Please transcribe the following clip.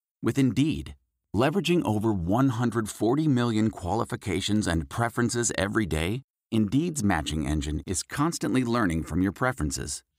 With Indeed, leveraging over 140 million qualifications and preferences every day, Indeed's matching engine is constantly learning from your preferences.